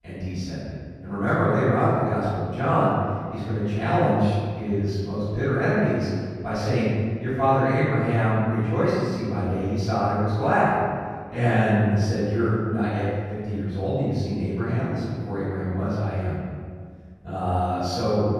and descended and remember, later on in the Gospel of John, he's going to challenge his most bitter enemies by saying, Your father Abraham rejoiced to see my day. He saw it and was glad. And they said, You're not yet 50 years old and you've seen Abraham. He said, Before Abraham was, I am. Uh, so